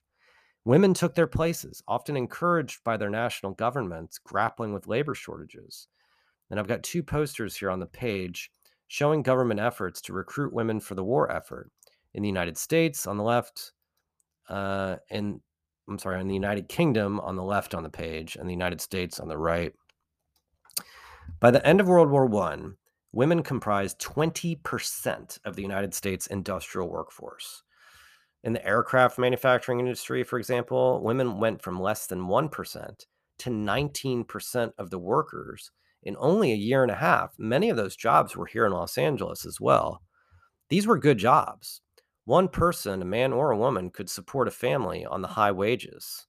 Women took their places, often encouraged by their national governments grappling with labor shortages. And I've got two posters here on the page showing government efforts to recruit women for the war effort. In the United States on the left, and uh, I'm sorry, in the United Kingdom on the left on the page, and the United States on the right. By the end of World War I, women comprised 20% of the United States industrial workforce. In the aircraft manufacturing industry, for example, women went from less than 1% to 19% of the workers in only a year and a half. Many of those jobs were here in Los Angeles as well. These were good jobs. One person, a man or a woman, could support a family on the high wages.